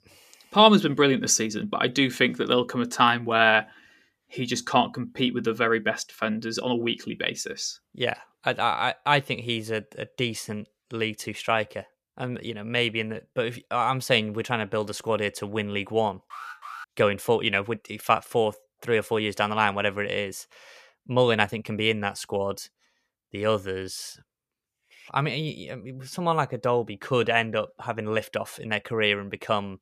Palmer's been brilliant this season, but I do think that there'll come a time where he just can't compete with the very best defenders on a weekly basis. Yeah, I, I, I think he's a, a decent League Two striker, and you know maybe in the but if I'm saying we're trying to build a squad here to win League One. Going for you know with the fourth. Three or four years down the line, whatever it is, Mullin I think can be in that squad. The others, I mean, he, he, someone like a Dolby could end up having liftoff in their career and become